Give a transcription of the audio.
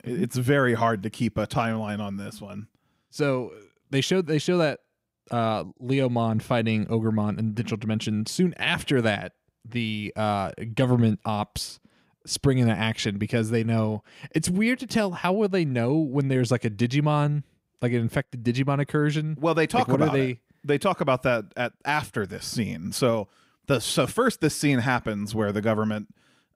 it's very hard to keep a timeline on this one. So they show, they show that uh, Leo Mon fighting Ogremont in the Digital Dimension. Soon after that, the uh, government ops spring into action because they know it's weird to tell how will they know when there's like a Digimon, like an infected Digimon incursion. Well, they talk like, what about are they it. They talk about that at after this scene. So. The, so, first, this scene happens where the government